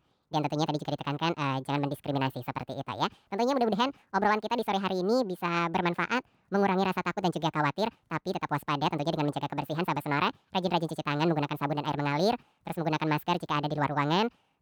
dan tentunya tadi juga ditekankan uh, jangan mendiskriminasi seperti itu ya. Tentunya mudah-mudahan obrolan kita di sore hari ini bisa bermanfaat mengurangi rasa takut dan juga khawatir tapi tetap waspada tentunya dengan menjaga kebersihan sahabat sonora rajin-rajin cuci tangan menggunakan sabun dan air mengalir. Terus menggunakan masker jika ada di luar ruangan.